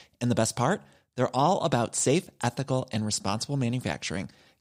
And the best part? They're all about safe, ethical, and responsible manufacturing.